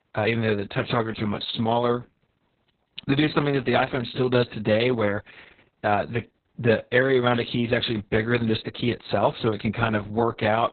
uh, even though the touch targets are much smaller. They do something that the iPhone still does today where uh, the The area around a key is actually bigger than just the key itself. So it can kind of work out.